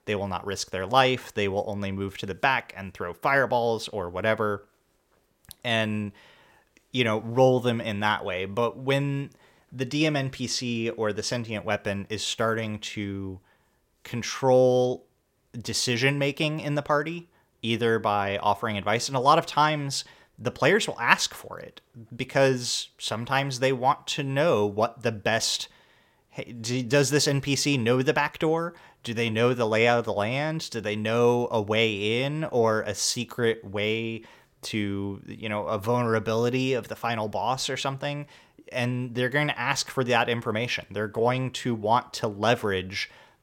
They will not risk their life. They will only move to the back and throw fireballs or whatever, and, you know, roll them in that way. But when the DM NPC or the sentient weapon is starting to Control decision making in the party, either by offering advice. And a lot of times, the players will ask for it because sometimes they want to know what the best. Does this NPC know the back door? Do they know the layout of the land? Do they know a way in or a secret way to, you know, a vulnerability of the final boss or something? And they're going to ask for that information. They're going to want to leverage.